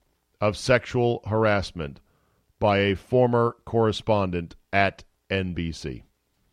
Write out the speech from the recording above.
Of sexual harassment by a former correspondent at NBC.